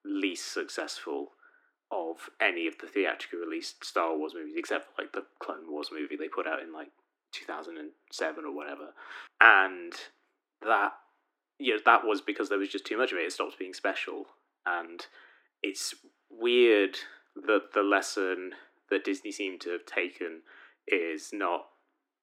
least successful of any of the theatrically released Star Wars movies, except for like the Clone Wars movie they put out in like two thousand and seven or whatever, and that yeah you know, that was because there was just too much of it. It stopped being special, and it's weird that the lesson that Disney seemed to have taken is not